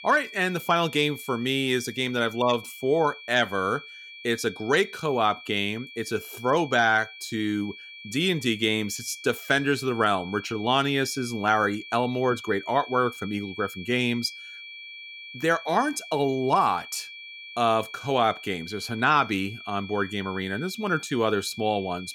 All right, and the final game for me is a game that I've loved forever. It's a great co-op game. It's a throwback to D&D games. It's Defenders of the Realm. Richard Lanius's and Larry Elmore's great artwork from Eagle Griffin Games. There aren't a lot of co-op games. There's Hanabi on Board Game Arena and there's one or two other small ones,